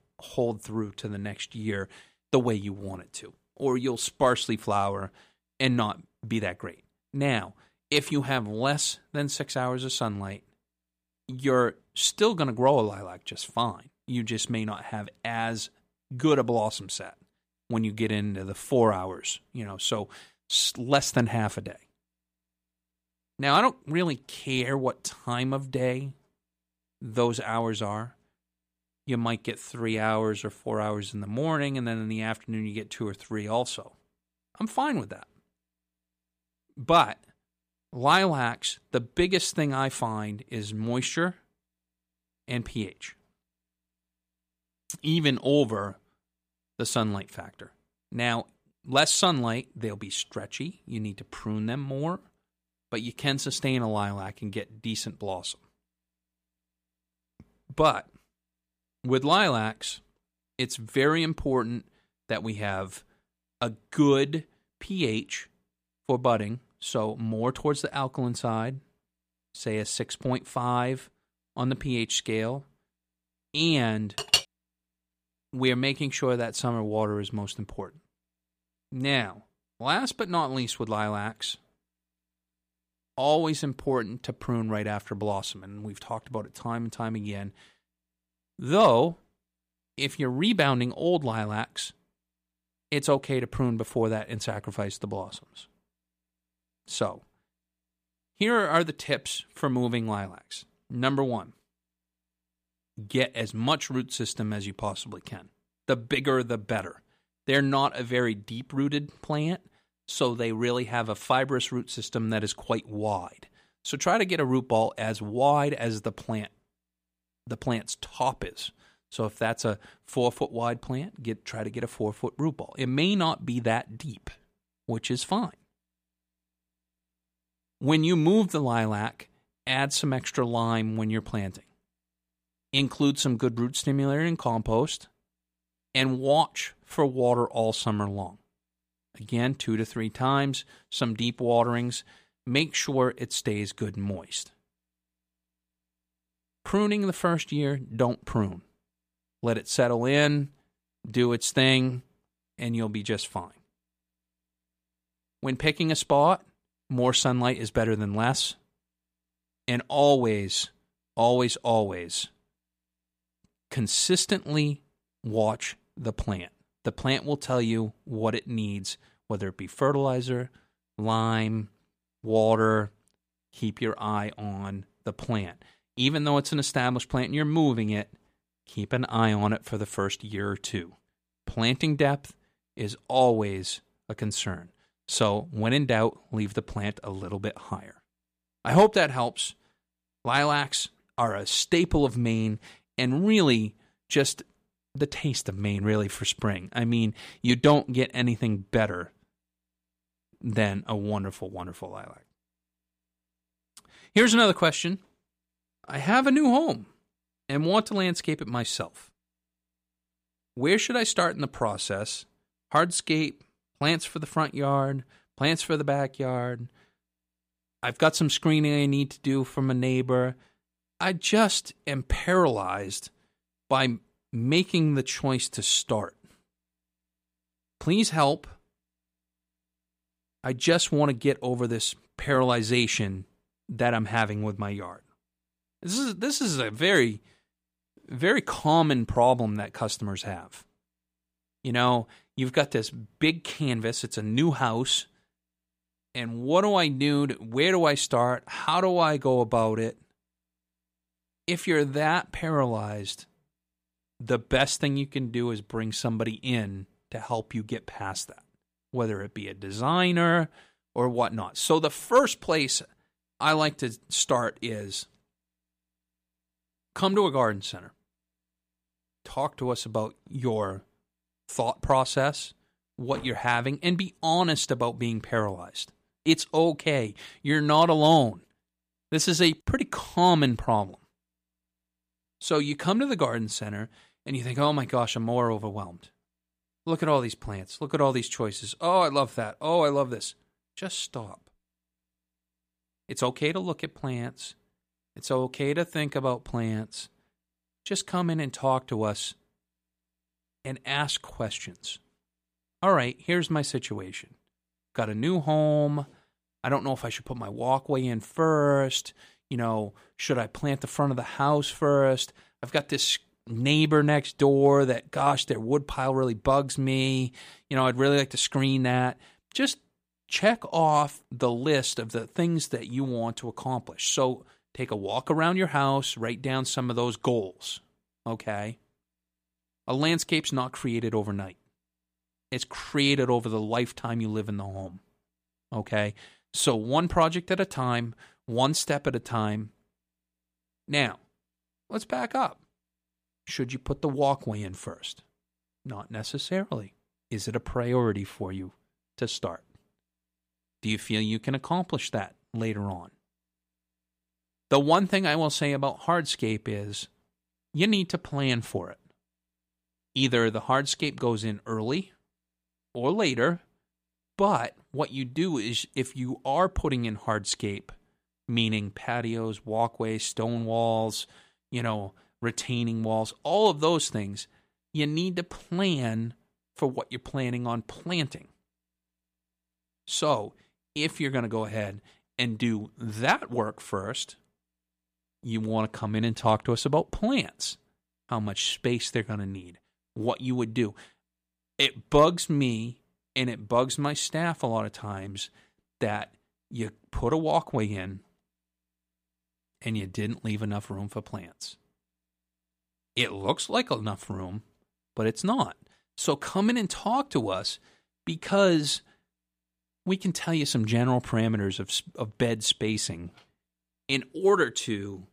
hold through to the next year the way you want it to. Or you'll sparsely flower and not be that great. Now, if you have less than six hours of sunlight, you're still going to grow a lilac just fine. You just may not have as good a blossom set when you get into the four hours, you know, so less than half a day. Now, I don't really care what time of day those hours are. You might get three hours or four hours in the morning, and then in the afternoon, you get two or three also. I'm fine with that. But. Lilacs, the biggest thing I find is moisture and pH, even over the sunlight factor. Now, less sunlight, they'll be stretchy. You need to prune them more, but you can sustain a lilac and get decent blossom. But with lilacs, it's very important that we have a good pH for budding. So more towards the alkaline side, say, a 6.5 on the pH scale, and we are making sure that summer water is most important. Now, last but not least, with lilacs, always important to prune right after blossoming, and we've talked about it time and time again. Though, if you're rebounding old lilacs, it's okay to prune before that and sacrifice the blossoms. So, here are the tips for moving lilacs. Number one: get as much root system as you possibly can. The bigger, the better. They're not a very deep- rooted plant, so they really have a fibrous root system that is quite wide. So try to get a root ball as wide as the plant the plant's top is. So if that's a four foot wide plant, get try to get a four-foot root ball. It may not be that deep, which is fine. When you move the lilac, add some extra lime when you're planting. Include some good root stimulator and compost and watch for water all summer long. Again, two to three times, some deep waterings. Make sure it stays good and moist. Pruning the first year, don't prune. Let it settle in, do its thing, and you'll be just fine. When picking a spot, more sunlight is better than less. And always, always, always consistently watch the plant. The plant will tell you what it needs, whether it be fertilizer, lime, water. Keep your eye on the plant. Even though it's an established plant and you're moving it, keep an eye on it for the first year or two. Planting depth is always a concern. So, when in doubt, leave the plant a little bit higher. I hope that helps. Lilacs are a staple of Maine and really just the taste of Maine, really, for spring. I mean, you don't get anything better than a wonderful, wonderful lilac. Here's another question I have a new home and want to landscape it myself. Where should I start in the process? Hardscape. Plants for the front yard, plants for the backyard. I've got some screening I need to do from a neighbor. I just am paralyzed by making the choice to start. Please help. I just want to get over this paralyzation that I'm having with my yard. This is, this is a very, very common problem that customers have. You know? You've got this big canvas. It's a new house. And what do I do? Where do I start? How do I go about it? If you're that paralyzed, the best thing you can do is bring somebody in to help you get past that, whether it be a designer or whatnot. So, the first place I like to start is come to a garden center, talk to us about your. Thought process, what you're having, and be honest about being paralyzed. It's okay. You're not alone. This is a pretty common problem. So you come to the garden center and you think, oh my gosh, I'm more overwhelmed. Look at all these plants. Look at all these choices. Oh, I love that. Oh, I love this. Just stop. It's okay to look at plants, it's okay to think about plants. Just come in and talk to us and ask questions. All right, here's my situation. Got a new home. I don't know if I should put my walkway in first, you know, should I plant the front of the house first? I've got this neighbor next door that gosh, their wood pile really bugs me. You know, I'd really like to screen that. Just check off the list of the things that you want to accomplish. So, take a walk around your house, write down some of those goals. Okay? A landscape's not created overnight. It's created over the lifetime you live in the home. Okay? So, one project at a time, one step at a time. Now, let's back up. Should you put the walkway in first? Not necessarily. Is it a priority for you to start? Do you feel you can accomplish that later on? The one thing I will say about hardscape is you need to plan for it either the hardscape goes in early or later but what you do is if you are putting in hardscape meaning patios walkways stone walls you know retaining walls all of those things you need to plan for what you're planning on planting so if you're going to go ahead and do that work first you want to come in and talk to us about plants how much space they're going to need what you would do. It bugs me and it bugs my staff a lot of times that you put a walkway in and you didn't leave enough room for plants. It looks like enough room, but it's not. So come in and talk to us because we can tell you some general parameters of, of bed spacing in order to